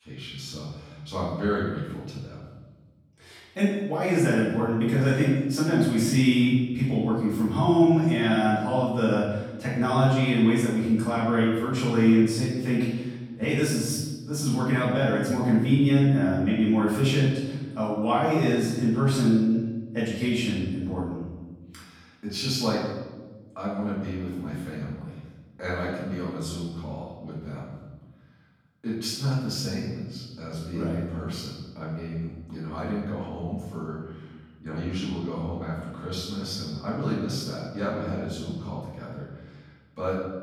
So so I'm very grateful to them. And why is that important? Because I think sometimes we see people working from home and all of the technology and ways that we can collaborate virtually, and think hey this is this is working out better it's more convenient uh, maybe more efficient uh, why is in-person education important it's just like i want to be with my family and i can be on a zoom call with them it's not the same as as being right. in person i mean you know i didn't go home for you know i usually will go home after christmas and i really miss that yeah we had a zoom call together but